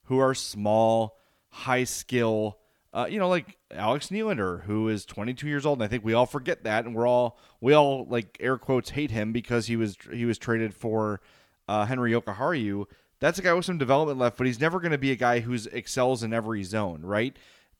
who are small high skill uh you know like Alex Nylander who is 22 years old and I think we all forget that and we're all we all like air quotes hate him because he was he was traded for uh Henry Okahari that's a guy with some development left but he's never going to be a guy who excels in every zone right